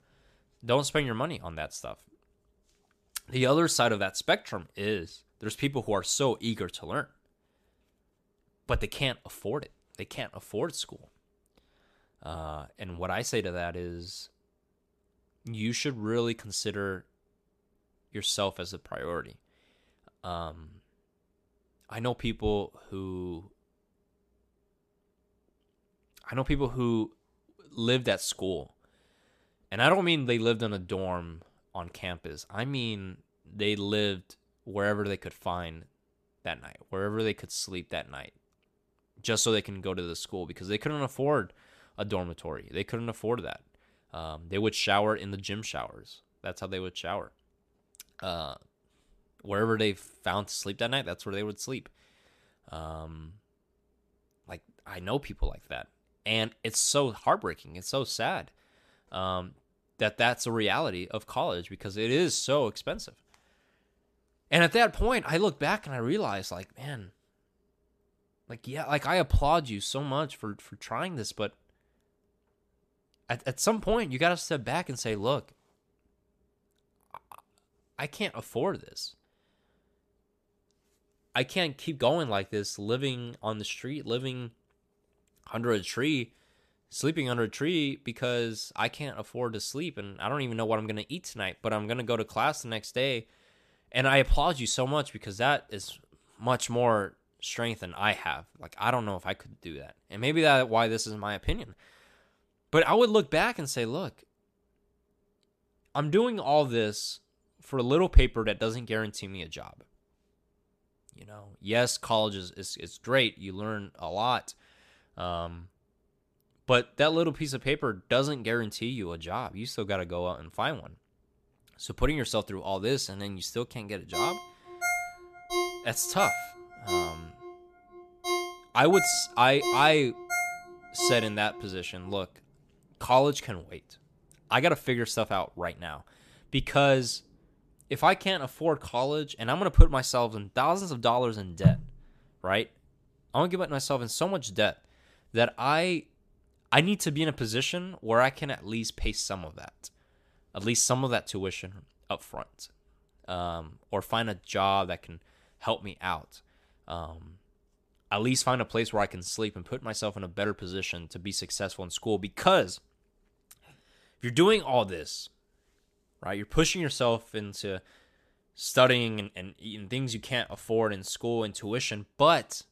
don't spend your money on that stuff the other side of that spectrum is there's people who are so eager to learn, but they can't afford it. They can't afford school. Uh, and what I say to that is, you should really consider yourself as a priority. Um, I know people who, I know people who lived at school, and I don't mean they lived in a dorm. On campus, I mean, they lived wherever they could find that night, wherever they could sleep that night, just so they can go to the school because they couldn't afford a dormitory. They couldn't afford that. Um, they would shower in the gym showers. That's how they would shower. Uh, wherever they found to sleep that night, that's where they would sleep. Um, like, I know people like that. And it's so heartbreaking. It's so sad. Um, that that's a reality of college because it is so expensive. And at that point, I look back and I realize, like, man, like, yeah, like, I applaud you so much for, for trying this. But at, at some point, you got to step back and say, look, I can't afford this. I can't keep going like this, living on the street, living under a tree sleeping under a tree because i can't afford to sleep and i don't even know what i'm going to eat tonight but i'm going to go to class the next day and i applaud you so much because that is much more strength than i have like i don't know if i could do that and maybe that' why this is my opinion but i would look back and say look i'm doing all this for a little paper that doesn't guarantee me a job you know yes college is it's great you learn a lot um but that little piece of paper doesn't guarantee you a job you still gotta go out and find one so putting yourself through all this and then you still can't get a job that's tough um, i would I, I said in that position look college can wait i gotta figure stuff out right now because if i can't afford college and i'm gonna put myself in thousands of dollars in debt right i'm gonna put myself in so much debt that i I need to be in a position where I can at least pay some of that, at least some of that tuition up front, um, or find a job that can help me out. Um, at least find a place where I can sleep and put myself in a better position to be successful in school because if you're doing all this, right? You're pushing yourself into studying and, and eating things you can't afford in school and tuition, but.